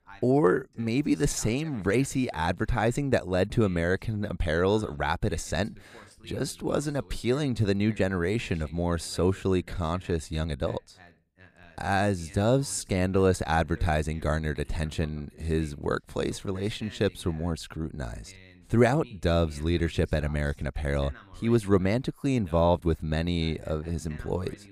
or maybe the same racy advertising that led to american apparel's rapid ascent just wasn't appealing to the new generation of more socially conscious young adults. as dove's scandalous advertising garnered attention his workplace relationships were more scrutinized. Throughout Dove's leadership at American Apparel, he was romantically involved with many of his employees.